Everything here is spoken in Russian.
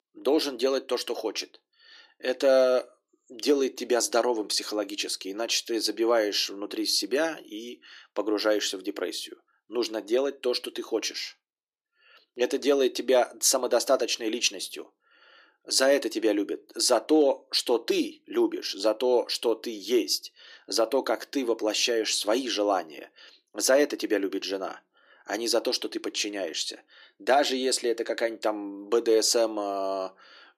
должен делать то что хочет это Делает тебя здоровым психологически, иначе ты забиваешь внутри себя и погружаешься в депрессию. Нужно делать то, что ты хочешь. Это делает тебя самодостаточной личностью. За это тебя любят. За то, что ты любишь, за то, что ты есть, за то, как ты воплощаешь свои желания. За это тебя любит жена, а не за то, что ты подчиняешься. Даже если это какая-нибудь там БДСМ